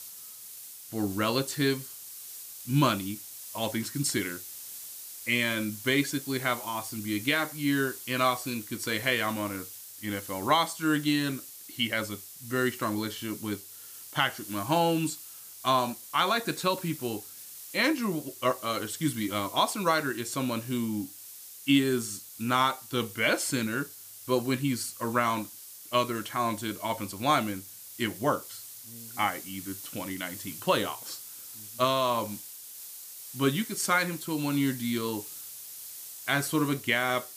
For relative money, all things considered, and basically have Austin be a gap year, and Austin could say, "Hey, I'm on an NFL roster again." He has a very strong relationship with Patrick Mahomes. Um, I like to tell people, Andrew, uh, uh, excuse me, uh, Austin Ryder is someone who is not the best center, but when he's around other talented offensive linemen, it works. Mm-hmm. I.e., the 2019 playoffs. Mm-hmm. Um, but you could sign him to a one year deal as sort of a gap